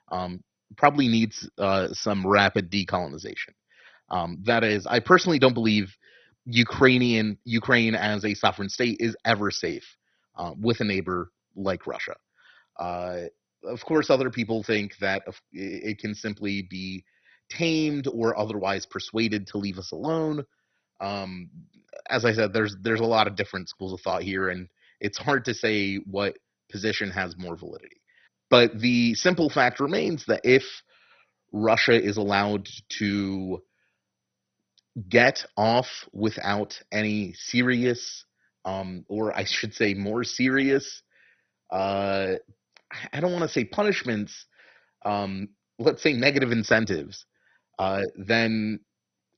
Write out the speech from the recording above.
um, probably needs uh, some rapid decolonization. Um, that is, I personally don't believe Ukrainian Ukraine as a sovereign state is ever safe uh, with a neighbor like Russia. Uh, of course, other people think that it can simply be tamed or otherwise persuaded to leave us alone. Um, as I said, there's there's a lot of different schools of thought here, and it's hard to say what position has more validity. But the simple fact remains that if Russia is allowed to get off without any serious, um, or I should say, more serious. Uh, I don't want to say punishments, um, let's say negative incentives, uh, then